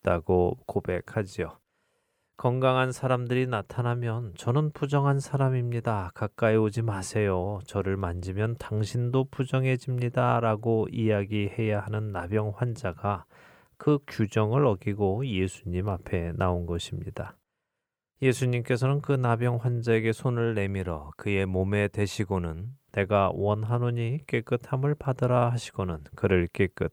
고백하지요. 건강한 사람들이 나타나면, 저는 부정한 사람입니다. 가까이 오지 마세요. 저를 만지면 당신도 부정해집니다. 라고 이야기해야 하는 나병 환자가 그 규정을 어기고 예수님 앞에 나온 것입니다. 예수님께서는 그 나병 환자에게 손을 내밀어 그의 몸에 대시고는 내가 원하노니 깨끗함을 받으라 하시고는 그를